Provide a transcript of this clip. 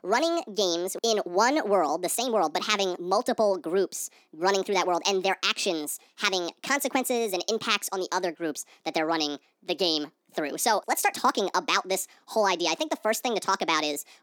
running games in one world, the same world, but having multiple groups. Running through that world and their actions having consequences and impacts on the other groups that they're running the game through. So let's start talking about this whole idea. I think the first thing to talk about is